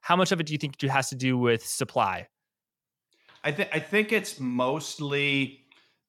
how much of it do you think has to do with supply i think i think it's mostly